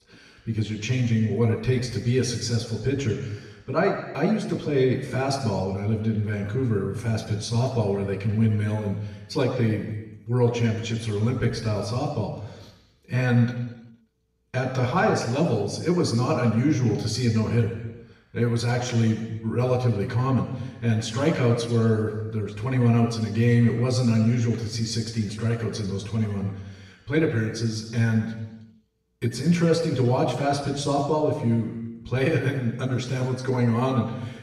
because you're changing what it takes to be a successful pitcher but i i used to play fastball when i lived in vancouver fast pitch softball where they can win mill and it's like the world championships or olympic style softball and at the highest levels it was not unusual to see a no-hitter it was actually relatively common and strikeouts were there was 21 outs in a game it wasn't unusual to see 16 strikeouts in those 21 plate appearances and it's interesting to watch fast pitch softball if you play it and understand what's going on and